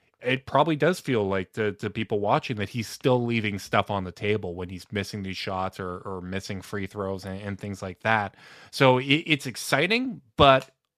it probably does feel like to, to people watching that he's still leaving stuff on the table when he's missing these shots or, or missing free throws and, and things like that. So it, it's exciting, but.